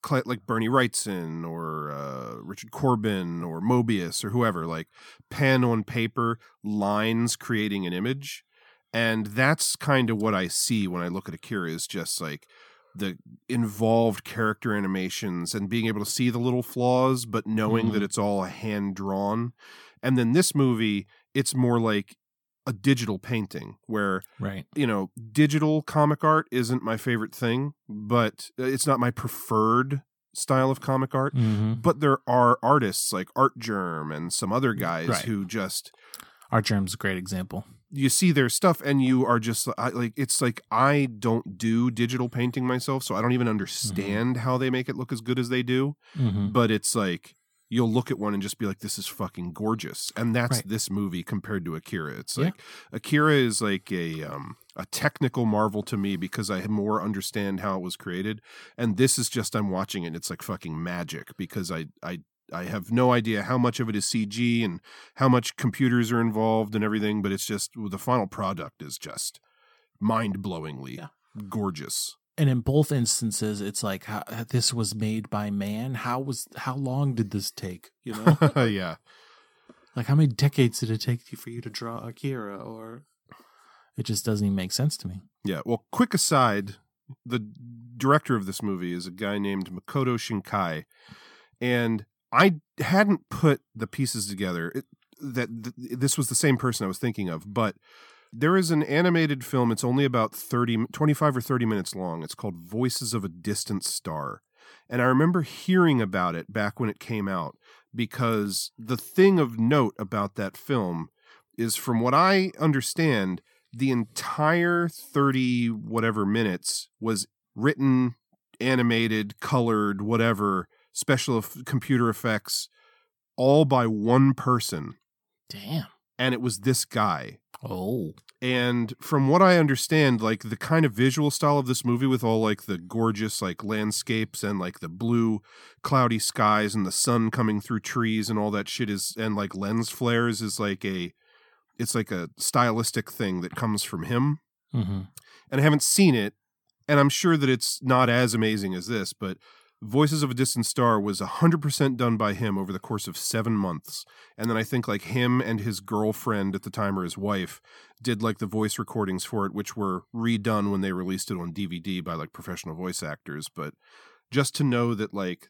like Bernie Wrightson or uh, Richard Corbin or Mobius or whoever, like pen on paper, lines creating an image. And that's kind of what I see when I look at Akira is just like, the involved character animations and being able to see the little flaws, but knowing mm-hmm. that it's all hand drawn, and then this movie, it's more like a digital painting. Where, right, you know, digital comic art isn't my favorite thing, but it's not my preferred style of comic art. Mm-hmm. But there are artists like Art Germ and some other guys right. who just Art Germ's a great example you see their stuff and you are just I, like it's like i don't do digital painting myself so i don't even understand mm-hmm. how they make it look as good as they do mm-hmm. but it's like you'll look at one and just be like this is fucking gorgeous and that's right. this movie compared to akira it's yeah. like akira is like a um a technical marvel to me because i more understand how it was created and this is just i'm watching it and it's like fucking magic because i i I have no idea how much of it is c g and how much computers are involved and everything, but it's just the final product is just mind blowingly yeah. gorgeous and in both instances, it's like how, this was made by man how was how long did this take you know yeah, like how many decades did it take for you to draw Akira, or it just doesn't even make sense to me yeah, well, quick aside, the director of this movie is a guy named Makoto Shinkai and I hadn't put the pieces together it, that th- this was the same person I was thinking of but there is an animated film it's only about 30 25 or 30 minutes long it's called Voices of a Distant Star and I remember hearing about it back when it came out because the thing of note about that film is from what I understand the entire 30 whatever minutes was written animated colored whatever special f- computer effects all by one person damn and it was this guy oh and from what i understand like the kind of visual style of this movie with all like the gorgeous like landscapes and like the blue cloudy skies and the sun coming through trees and all that shit is and like lens flares is like a it's like a stylistic thing that comes from him mm-hmm. and i haven't seen it and i'm sure that it's not as amazing as this but Voices of a Distant Star was 100% done by him over the course of seven months. And then I think, like, him and his girlfriend at the time, or his wife, did like the voice recordings for it, which were redone when they released it on DVD by like professional voice actors. But just to know that, like,